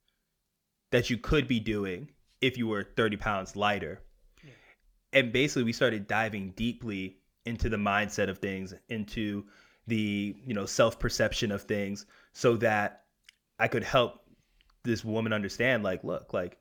that you could be doing if you were 30 pounds lighter? Yeah. And basically we started diving deeply into the mindset of things, into the, you know, self-perception of things so that I could help this woman understand like, look, like